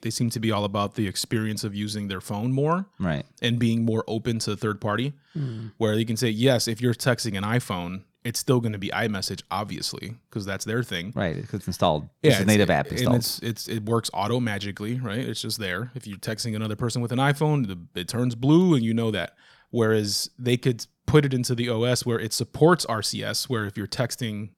they seem to be all about the experience of using their phone more right and being more open to third party mm-hmm. where they can say yes if you're texting an iPhone, it's still going to be iMessage, obviously, because that's their thing. Right. because It's installed. Yeah, it's, it's a native app installed. And it's, it's, it works auto magically, right? It's just there. If you're texting another person with an iPhone, the, it turns blue and you know that. Whereas they could put it into the OS where it supports RCS, where if you're texting